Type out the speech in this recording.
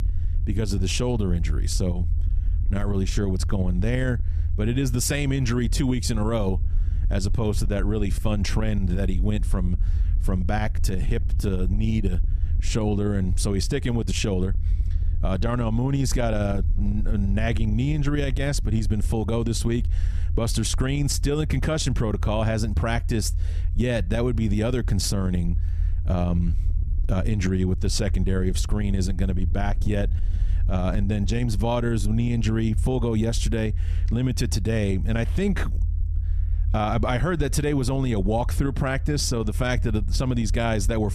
because of the shoulder injury. So not really sure what's going there, but it is the same injury two weeks in a row, as opposed to that really fun trend that he went from from back to hip to knee to shoulder, and so he's sticking with the shoulder. Uh, darnell mooney's got a, n- a nagging knee injury i guess but he's been full go this week buster screen still in concussion protocol hasn't practiced yet that would be the other concerning um, uh, injury with the secondary of screen isn't going to be back yet uh, and then james Vauder's knee injury full go yesterday limited today and i think uh, I-, I heard that today was only a walkthrough practice so the fact that some of these guys that were